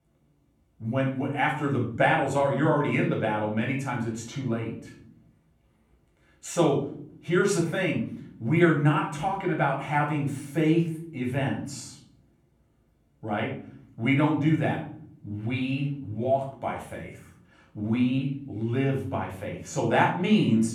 when after the battles are you're already in the battle many times it's too late so here's the thing we are not talking about having faith events right we don't do that we walk by faith we live by faith so that means